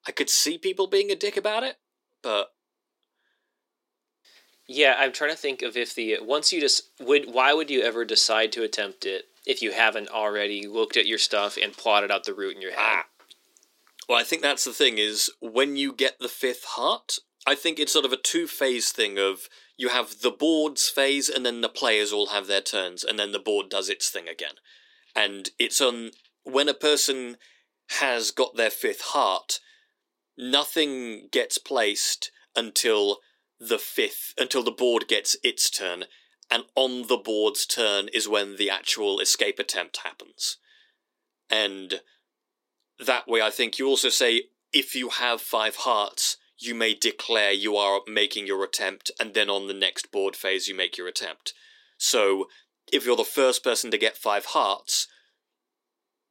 i could see people being a dick about it but yeah i'm trying to think of if the once you just dis- would why would you ever decide to attempt it if you haven't already looked at your stuff and plotted out the route in your head ah. Well I think that's the thing is when you get the fifth heart I think it's sort of a two phase thing of you have the board's phase and then the players all have their turns and then the board does its thing again and it's on when a person has got their fifth heart nothing gets placed until the fifth until the board gets its turn and on the board's turn is when the actual escape attempt happens and that way i think you also say if you have 5 hearts you may declare you are making your attempt and then on the next board phase you make your attempt so if you're the first person to get 5 hearts